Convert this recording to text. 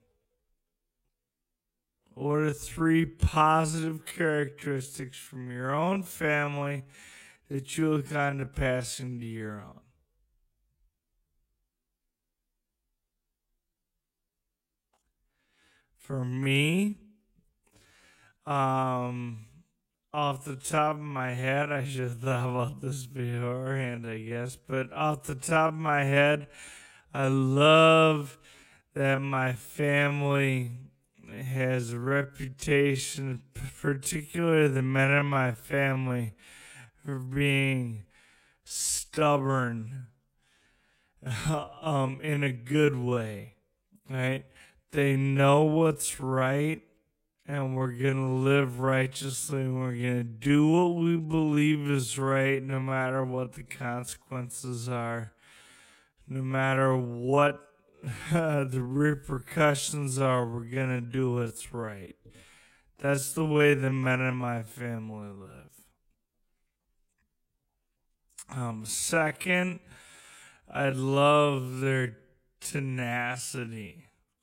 What are three positive characteristics from your own family that you look on to passing to your own? For me, um, off the top of my head, I should have thought about this beforehand, I guess, but off the top of my head, I love that my family has a reputation, particularly the men in my family, for being stubborn um, in a good way, right? They know what's right and we're going to live righteously and we're going to do what we believe is right no matter what the consequences are no matter what uh, the repercussions are we're going to do what's right that's the way the men in my family live um, second i love their tenacity